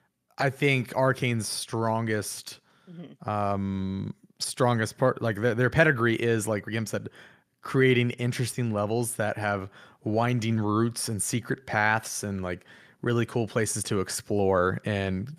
i think arcane's strongest mm-hmm. um, strongest part like th- their pedigree is like ryan said creating interesting levels that have winding routes and secret paths and like really cool places to explore and